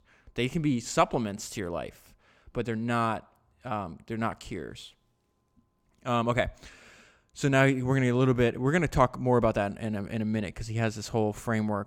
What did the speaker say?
they can be supplements to your life but they're not um they're not cures um okay so now we're gonna get a little bit we're gonna talk more about that in a, in a minute because he has this whole